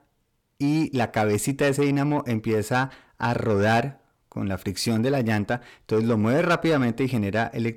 y la cabecita de ese dínamo empieza a rodar con la fricción de la llanta, entonces lo mueve rápidamente y genera